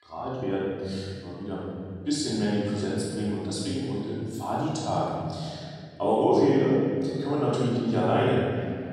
werden, mal wieder ein bisschen mehr in die Präsenz bringen. Und deswegen heute Fahr-Tag. Aber Rosi, das können wir natürlich nicht alleine.